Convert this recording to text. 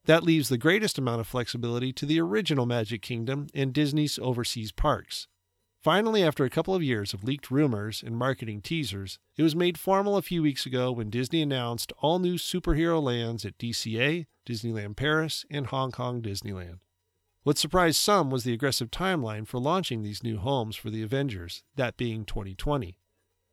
That leaves the greatest amount of flexibility to the original Magic Kingdom and Disney's overseas parks. Finally, after a couple of years of leaked rumors and marketing teasers, it was made formal a few weeks ago when Disney announced all new superhero lands at DCA, Disneyland Paris, and Hong Kong Disneyland. What surprised some was the aggressive timeline for launching these new homes for the Avengers, that being 2020.